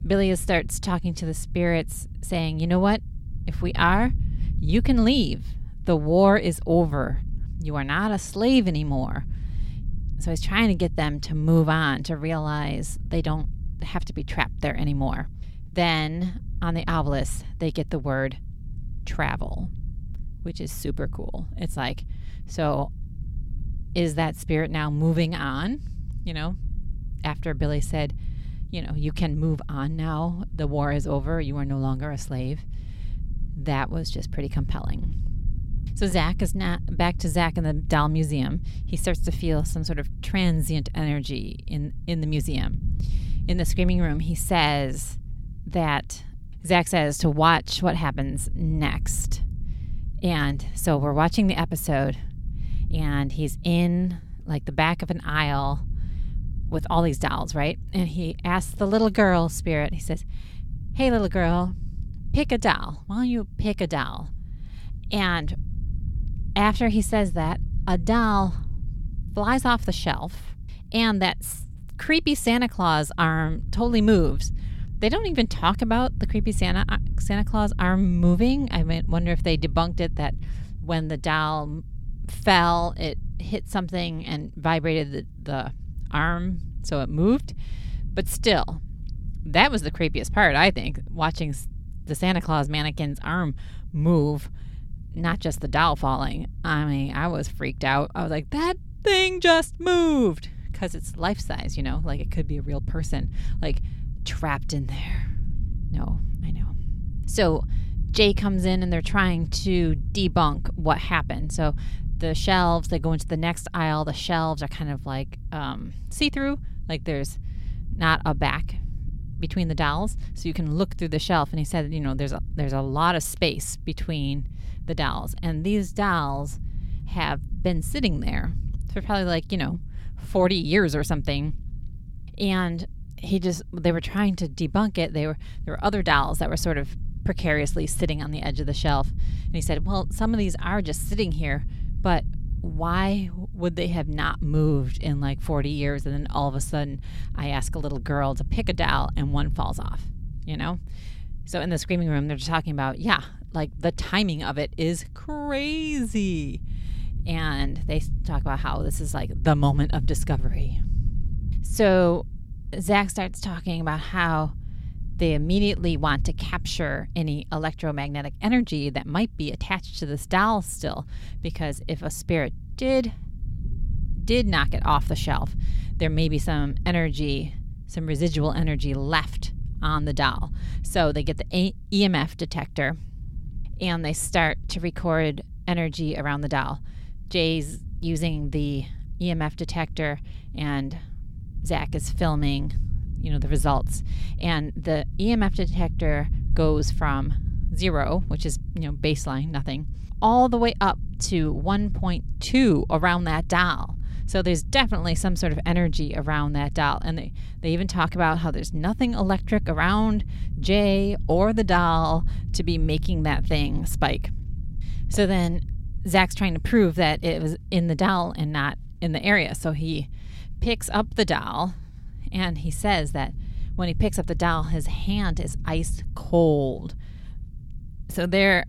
Billy starts talking to the spirits, saying, "You know what? If we are, you can leave. The war is over. You are not a slave anymore." So, I was trying to get them to move on, to realize they don't have to be trapped there anymore. Then on the obelisk, they get the word travel, which is super cool. It's like, so is that spirit now moving on? You know, after Billy said, you know, you can move on now, the war is over, you are no longer a slave. That was just pretty compelling. So, Zach is not back to Zach in the doll museum. He starts to feel some sort of transient energy in, in the museum. In the screaming room, he says that Zach says to watch what happens next. And so we're watching the episode, and he's in like the back of an aisle with all these dolls, right? And he asks the little girl spirit, he says, Hey, little girl, pick a doll. Why don't you pick a doll? And after he says that, a doll flies off the shelf and that creepy Santa Claus arm totally moves. They don't even talk about the creepy Santa, Santa Claus arm moving. I wonder if they debunked it that when the doll fell, it hit something and vibrated the, the arm so it moved. But still, that was the creepiest part, I think, watching the Santa Claus mannequin's arm move. Not just the doll falling. I mean, I was freaked out. I was like, "That thing just moved," cause it's life size, you know. Like it could be a real person, like trapped in there. No, I know. So Jay comes in, and they're trying to debunk what happened. So the shelves—they go into the next aisle. The shelves are kind of like um, see-through. Like there's not a back between the dolls, so you can look through the shelf. And he said, you know, there's a, there's a lot of space between the dolls and these dolls have been sitting there for probably like, you know, forty years or something. And he just they were trying to debunk it. They were there were other dolls that were sort of precariously sitting on the edge of the shelf. And he said, Well, some of these are just sitting here, but why would they have not moved in like forty years? And then all of a sudden I ask a little girl to pick a doll and one falls off, you know? So in the screaming room, they're talking about, yeah, like the timing of it is crazy. And they talk about how this is like the moment of discovery. So Zach starts talking about how they immediately want to capture any electromagnetic energy that might be attached to this doll still. Because if a spirit did did knock it off the shelf, there may be some energy, some residual energy left. On the doll, so they get the A- EMF detector and they start to record energy around the doll. Jay's using the EMF detector and Zach is filming, you know, the results. And the EMF detector goes from zero, which is you know baseline, nothing, all the way up to 1.2 around that doll. So, there's definitely some sort of energy around that doll. And they, they even talk about how there's nothing electric around Jay or the doll to be making that thing spike. So, then Zach's trying to prove that it was in the doll and not in the area. So, he picks up the doll and he says that when he picks up the doll, his hand is ice cold. So, there